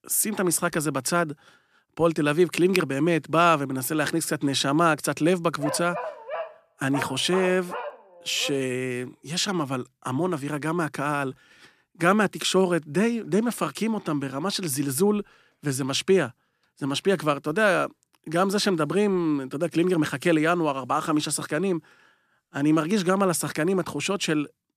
את המשחק הזה בצד, פועל תל אביב, קלינגר באמת בא ומנסה להכניס קצת נשמה, קצת לב בקבוצה. אני חושב שיש שם אבל המון אווירה גם מהקהל, גם מהתקשורת, די, די מפרקים אותם ברמה של זלזול, וזה משפיע. זה משפיע כבר, אתה יודע, גם זה שמדברים, אתה יודע, קלינגר מחכה לינואר, ארבעה, חמישה שחקנים, אני מרגיש גם על השחקנים התחושות של...